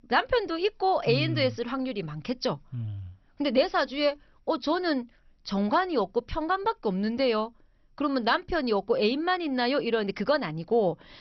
남편도 있고 애인도 음. 있을 확률이 많겠죠 근데 내 사주에 어 저는 정관이 없고 편관밖에 없는데요 그러면 남편이 없고 애인만 있나요 이러는데 그건 아니고